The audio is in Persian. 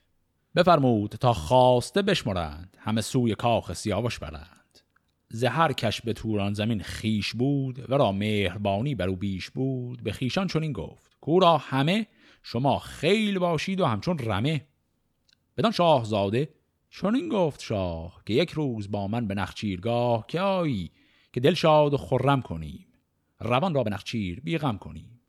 بفرمود تا خواسته بشمرند همه سوی کاخ سیاوش برند زهر کش به توران زمین خیش بود و را مهربانی بر او بیش بود به خیشان چنین گفت کورا همه شما خیل باشید و همچون رمه بدان شاهزاده چنین گفت شاه که یک روز با من به نخچیرگاه که آیی که دل شاد و خورم کنیم روان را به نخچیر بیغم کنیم